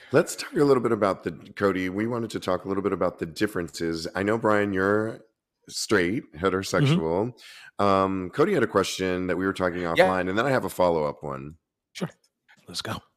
let's talk a little bit about the cody we wanted to talk a little bit about the differences i know brian you're straight heterosexual mm-hmm. um cody had a question that we were talking yeah. offline and then i have a follow-up one sure let's go